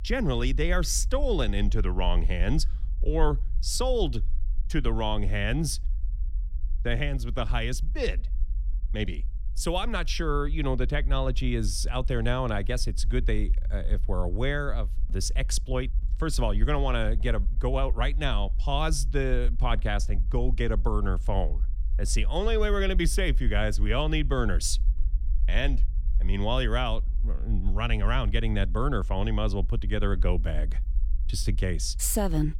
generally, they are stolen into the wrong hands or sold to the wrong hands, the hands with the highest bid, maybe. So I'm not sure, you know, the technology is out there now, and I guess it's good they, uh, if we're aware of this exploit. First of all, you're going to want to get a go out right now. Pause the podcast and go get a burner phone. That's the only way we're going to be safe, you guys. We all need burners. And I mean, while you're out running around getting that burner phone, you might as well put together a go bag, just in case. Seven.